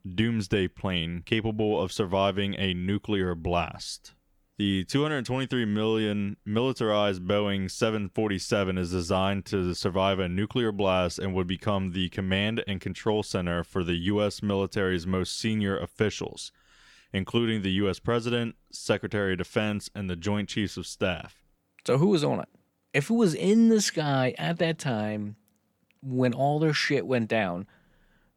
Doomsday plane capable of surviving a nuclear blast. The 223 million militarized Boeing 747 is designed to survive a nuclear blast and would become the command and control center for the U.S military's most senior officials, including the U.S. President, Secretary of Defense, and the Joint Chiefs of Staff. So who was on it? If it was in the sky at that time, when all their shit went down,